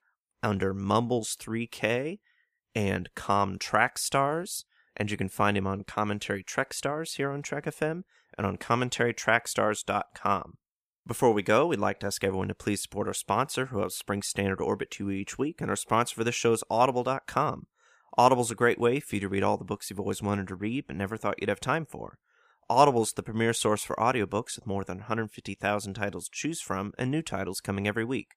under mumbles 3k and com track stars and you can find him on commentary track stars here on track FM and on CommentaryTrackStars.com. before we go we'd like to ask everyone to please support our sponsor who has spring standard orbit to you each week and our sponsor for this show is audible.com audible's a great way for you to read all the books you've always wanted to read but never thought you'd have time for Audible is the premier source for audiobooks, with more than 150,000 titles to choose from, and new titles coming every week.